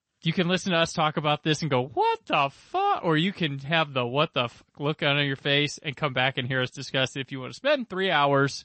you can listen to us talk about this and go what the fuck? or you can have the what the f-? look on your face and come back and hear us discuss it if you want to spend three hours